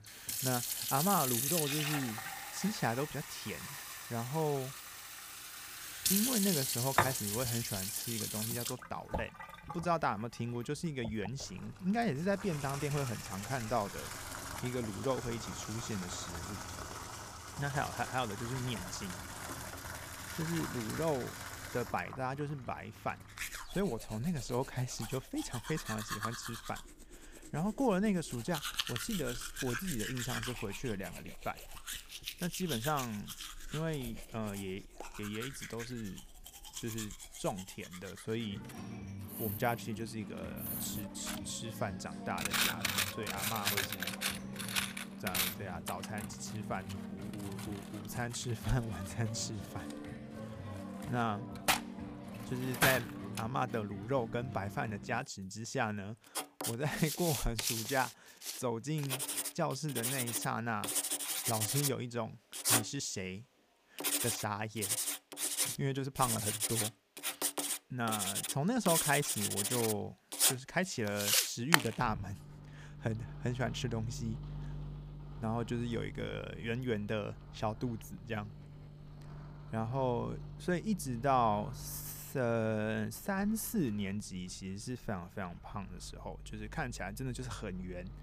。那阿妈卤肉就是吃起来都比较甜，然后。因为那个时候开始，我会很喜欢吃一个东西，叫做岛类，不知道大家有没有听过，就是一个圆形，应该也是在便当店会很常看到的一个卤肉会一起出现的食物。那还有还还有的就是面筋，就是卤肉的百搭就是白饭，所以我从那个时候开始就非常非常的喜欢吃饭。然后过了那个暑假，我记得我自己的印象是回去了两个礼拜，那基本上。因为呃，爷爷爷一直都是就是种田的，所以我们家其实就是一个呃吃吃吃饭长大的家庭。所以阿妈会是早、啊、对啊，早餐吃饭，午午午午餐吃饭，晚餐吃饭。那就是在阿妈的卤肉跟白饭的加持之下呢，我在过完暑假走进教室的那一刹那，老师有一种你是谁？的傻眼，因为就是胖了很多。那从那时候开始，我就就是开启了食欲的大门，很很喜欢吃东西，然后就是有一个圆圆的小肚子这样。然后，所以一直到三三四年级，其实是非常非常胖的时候，就是看起来真的就是很圆